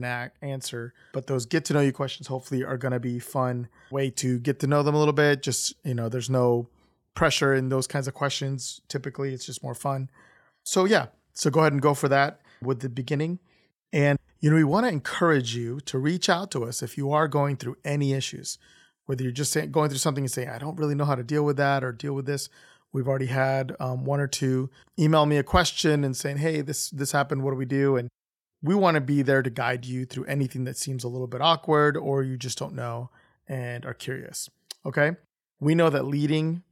act, answer. But those get to know you questions, hopefully, are gonna be fun way to get to know them a little bit. Just, you know, there's no pressure in those kinds of questions. Typically, it's just more fun. So, yeah, so go ahead and go for that with the beginning. And, you know, we wanna encourage you to reach out to us if you are going through any issues, whether you're just saying, going through something and saying, I don't really know how to deal with that or deal with this we've already had um, one or two email me a question and saying hey this this happened what do we do and we want to be there to guide you through anything that seems a little bit awkward or you just don't know and are curious okay we know that leading